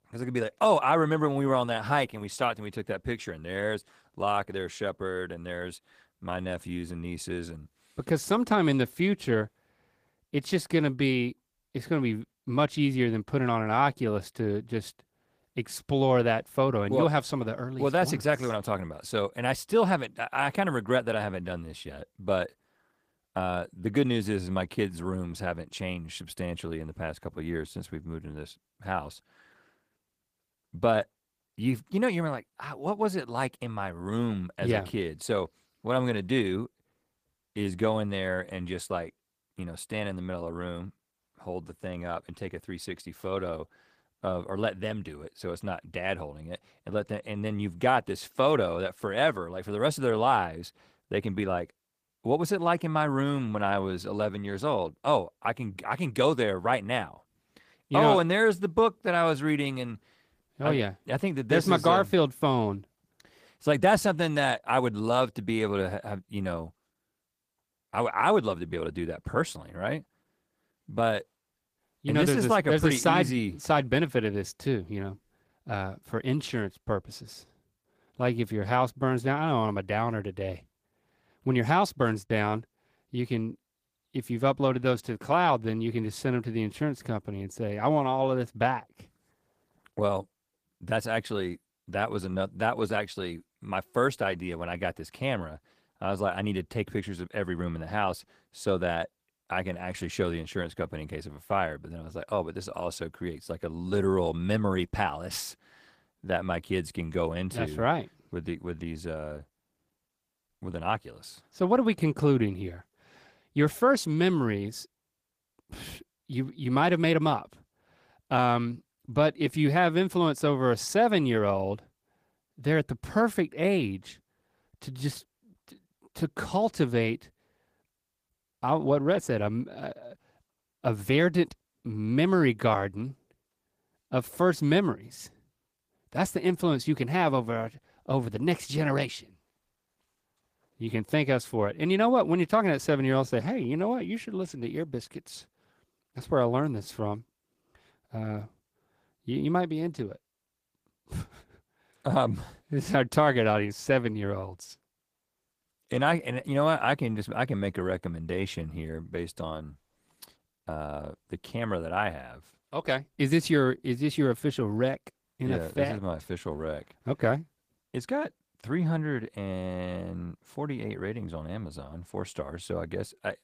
because it could be like oh i remember when we were on that hike and we stopped and we took that picture and there's locke there's shepard and there's my nephews and nieces and because sometime in the future it's just going to be it's going to be much easier than putting on an oculus to just Explore that photo, and well, you'll have some of the early. Well, that's thoughts. exactly what I'm talking about. So, and I still haven't. I, I kind of regret that I haven't done this yet. But uh, the good news is, my kids' rooms haven't changed substantially in the past couple of years since we've moved into this house. But you, you know, you're like, what was it like in my room as yeah. a kid? So, what I'm going to do is go in there and just like, you know, stand in the middle of the room, hold the thing up, and take a 360 photo. Of, or let them do it, so it's not dad holding it, and let them. And then you've got this photo that forever, like for the rest of their lives, they can be like, "What was it like in my room when I was 11 years old?" Oh, I can, I can go there right now. You know, oh, and there's the book that I was reading, and oh I, yeah, I think that this there's is my Garfield a, phone. It's like that's something that I would love to be able to have. You know, I w- I would love to be able to do that personally, right? But. You and know, this there's is a, like a there's pretty a side, easy side benefit of this, too, you know, uh, for insurance purposes. Like if your house burns down, I don't want to be a downer today. When your house burns down, you can, if you've uploaded those to the cloud, then you can just send them to the insurance company and say, I want all of this back. Well, that's actually, that was enough, that was actually my first idea when I got this camera. I was like, I need to take pictures of every room in the house so that. I can actually show the insurance company in case of a fire but then I was like oh but this also creates like a literal memory palace that my kids can go into. That's right. With the with these uh with an Oculus. So what are we concluding here? Your first memories you you might have made them up. Um but if you have influence over a 7-year-old they're at the perfect age to just to, to cultivate I, what Red said: a, uh, a verdant memory garden of first memories. That's the influence you can have over our, over the next generation. You can thank us for it. And you know what? When you're talking to seven year olds, say, "Hey, you know what? You should listen to Ear Biscuits." That's where I learned this from. Uh, you you might be into it. um, is our target audience: seven year olds and i and you know what i can just i can make a recommendation here based on uh the camera that i have okay is this your is this your official rec in yeah, effect? this is my official rec okay it's got 348 ratings on amazon four stars so i guess i,